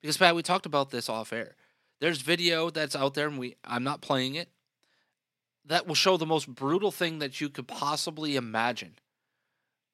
pat we talked about this off air there's video that's out there and we i'm not playing it that will show the most brutal thing that you could possibly imagine